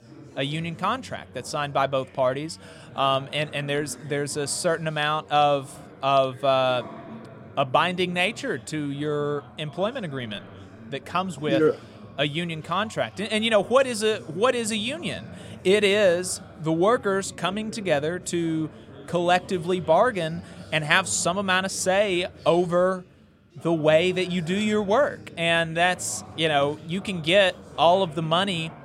a union contract that's signed by both parties, um, and and there's there's a certain amount of of uh, a binding nature to your employment agreement that comes with Here. a union contract. And, and you know what is a what is a union? It is the workers coming together to collectively bargain and have some amount of say over the way that you do your work and that's you know you can get all of the